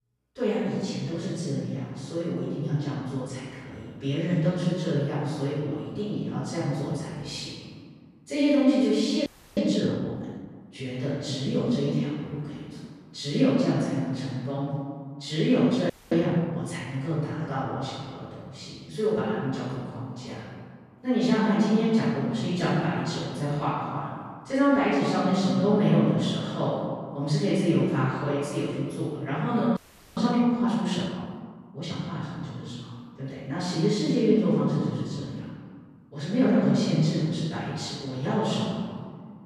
对啊，以前都是这样，所以我一定要这样做才可以。别人都是这样，所以我一定也要这样做才行。这些东西就限制了我们，觉得只有这一条路可以走，只有这样才能成功，只有这样我才能够达到我想要的东西。所以我把它们叫做框架。那你想想看，今天假如我们是一张白纸，我们在画画，这张白纸上面什么都没有的时候。我们是可以自由发挥、自由去做，然后呢，上面会画出什么？我想画什么就是什么，对不对？那其实世界运作方式就是这样，我是没有任何限制的，我是白纸，我要什么